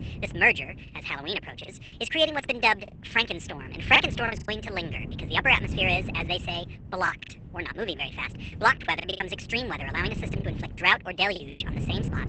This merger, as Halloween approaches, is creating what's been dubbed Frankenstorm. And Frankenstorm is going to linger because the upper atmosphere is, as they say, blocked. Or not moving very fast. Blocked weather becomes extreme weather, allowing a system to inflict drought or deluge on the same spot